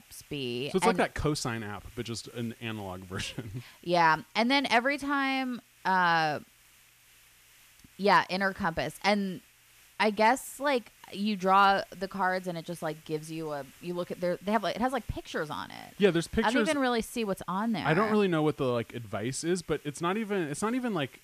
be? So it's and, like that Cosign app, but just an analog version. Yeah, and then every time. uh yeah inner compass and I guess like you draw the cards and it just like gives you a you look at there they have like it has like pictures on it. Yeah there's pictures. I don't even really see what's on there. I don't really know what the like advice is but it's not even it's not even like